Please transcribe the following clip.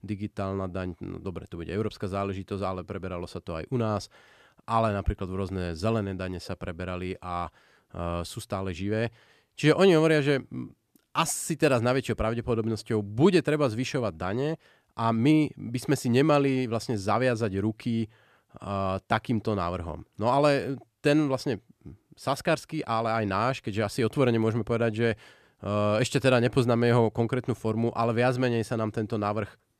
digitálna daň, no dobre, to bude európska záležitosť, ale preberalo sa to aj u nás, ale napríklad v rôzne zelené dane sa preberali a uh, sú stále živé. Čiže oni hovoria, že asi teraz na väčšou pravdepodobnosťou bude treba zvyšovať dane a my by sme si nemali vlastne zaviazať ruky Uh, takýmto návrhom. No ale ten vlastne saskársky, ale aj náš, keďže asi otvorene môžeme povedať, že uh, ešte teda nepoznáme jeho konkrétnu formu, ale viac menej sa nám tento návrh